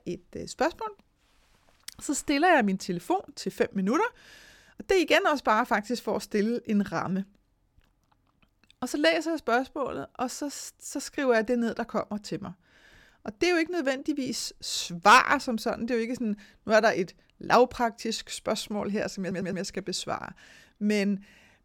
et øh, spørgsmål, så stiller jeg min telefon til 5 minutter, og det igen også bare faktisk for at stille en ramme. Og så læser jeg spørgsmålet, og så, så, skriver jeg det ned, der kommer til mig. Og det er jo ikke nødvendigvis svar som sådan. Det er jo ikke sådan, nu er der et lavpraktisk spørgsmål her, som jeg skal besvare. Men,